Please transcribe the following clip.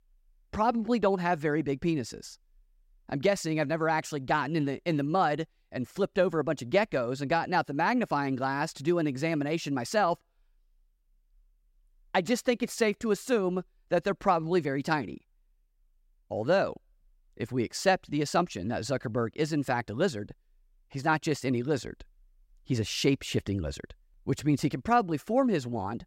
probably don't have very big penises. I'm guessing I've never actually gotten in the, in the mud and flipped over a bunch of geckos and gotten out the magnifying glass to do an examination myself. I just think it's safe to assume that they're probably very tiny. Although, if we accept the assumption that Zuckerberg is in fact a lizard, he's not just any lizard, he's a shape shifting lizard, which means he can probably form his wand